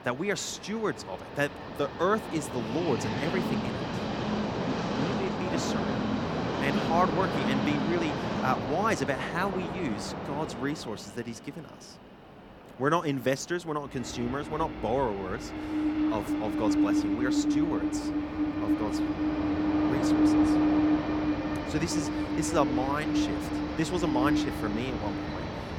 that we are stewards of it, that the earth is the Lord's and everything in it, we need to be discerning and hardworking and be really uh, wise about how we use God's resources that He's given us. We're not investors. We're not consumers. We're not borrowers of, of God's blessing. We are stewards of God's resources. So, this is, this is a mind shift. This was a mind shift for me at one point